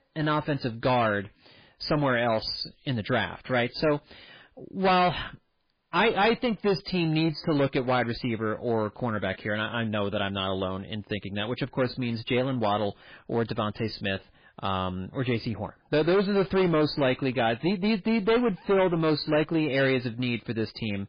an offensive guard somewhere else in the draft, right? So while I, I think this team needs to look at wide receiver or cornerback here, and I, I know that I'm not alone in thinking that. Which, of course, means Jalen Waddle or Devontae Smith um, or J. C. Horn. Th- those are the three most likely guys. The, the, the, they would fill the most likely areas of need for this team